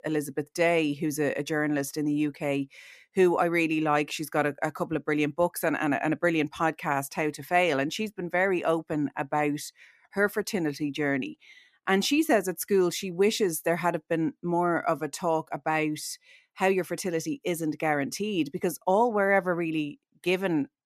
elizabeth day who's a, a journalist in the uk who i really like she's got a, a couple of brilliant books and, and, a, and a brilliant podcast how to fail and she's been very open about her fertility journey and she says at school she wishes there had been more of a talk about how your fertility isn't guaranteed because all we're ever really given